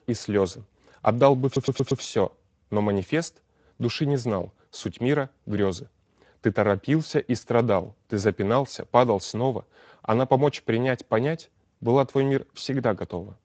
и слезы. Отдал бы все, но манифест души не знал, суть мира — грезы. Ты торопился и страдал, ты запинался, падал снова. Она а помочь принять, понять, была твой мир всегда готова.